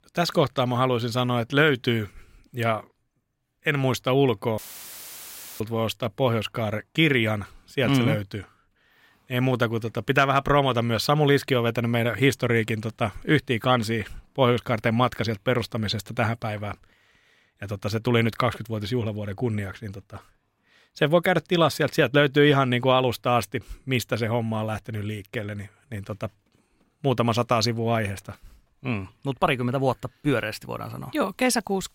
Tässä kohtaa mä haluaisin sanoa, että löytyy ja en muista ulkoa, nettisivut voi ostaa pohjois kirjan sieltä mm. se löytyy. Ei muuta kuin tota, pitää vähän promota myös. Samu Liski on vetänyt meidän historiikin tota, yhtiin kansi pohjois matka sieltä perustamisesta tähän päivään. Ja tota, se tuli nyt 20-vuotisjuhlavuoden kunniaksi. Niin tota, se voi käydä tilassa sieltä. Sieltä löytyy ihan niin kuin alusta asti, mistä se homma on lähtenyt liikkeelle. Niin, niin, tota, muutama sata sivua aiheesta. Nyt mm. parikymmentä vuotta pyöreästi voidaan sanoa. Joo, kesäkuussa